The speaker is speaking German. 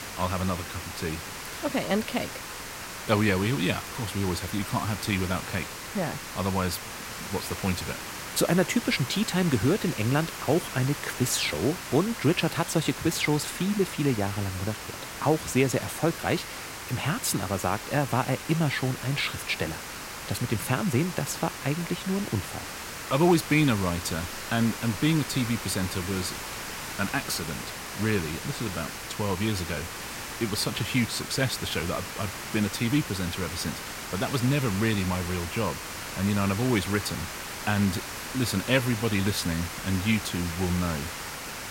i'll have another cup of tea okay and cake oh yeah we yeah of course we always have you can't have tea without cake yeah otherwise what's the point of it. Zu einer typischen Tea Time gehört in England auch eine Quizshow und Richard hat solche Quiz-Shows viele viele Jahre lang moderiert, auch sehr sehr erfolgreich. Im Herzen aber sagt er, war er immer schon ein Schriftsteller. Das mit dem Fernsehen, das war eigentlich nur ein Unfall. I've been a writer and, and being a TV presenter was An accident, really. This is about 12 years ago. It was such a huge success, the show, that I've, I've been a TV presenter ever since, but that was never really my real job. And, you know, and I've always written. And listen, everybody listening and you two will know